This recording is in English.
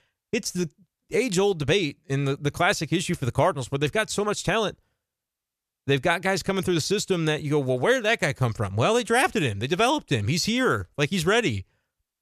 It's the age old debate in the, the classic issue for the Cardinals, but they've got so much talent. They've got guys coming through the system that you go, well, where did that guy come from? Well, they drafted him, they developed him. He's here, like he's ready.